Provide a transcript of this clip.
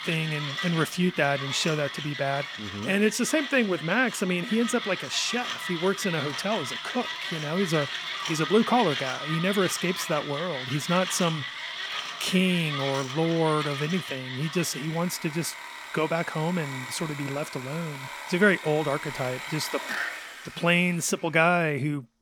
thing and, and refute that and show that to be bad. Mm-hmm. And it's the same thing with Max. I mean, he ends up like a chef. He works in a hotel as a cook, you know. He's a he's a blue collar guy. He never escapes that world. He's not some king or lord of anything. He just he wants to just go back home and sort of be left alone. It's a very old archetype. Just the the plain simple guy who